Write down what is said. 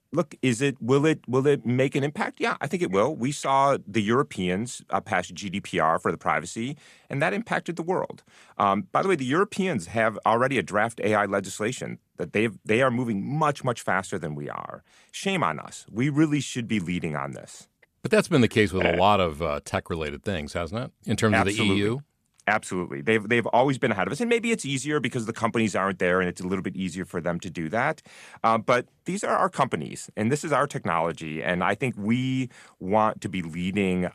look is it will it will it make an impact yeah i think it will we saw the europeans uh, pass gdpr for the privacy and that impacted the world um, by the way, the Europeans have already a draft AI legislation that they they are moving much much faster than we are. Shame on us. We really should be leading on this. But that's been the case with a lot of uh, tech related things, hasn't it? In terms Absolutely. of the EU. Absolutely, they've, they've always been ahead of us, and maybe it's easier because the companies aren't there, and it's a little bit easier for them to do that. Uh, but these are our companies, and this is our technology, and I think we want to be leading